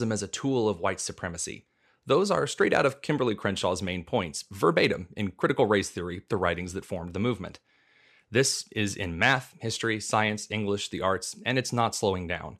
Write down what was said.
as a tool of white supremacy. Those are straight out of Kimberly Crenshaw's main points, verbatim, in critical race theory, the writings that formed the movement. This is in math, history, science, English, the arts, and it's not slowing down.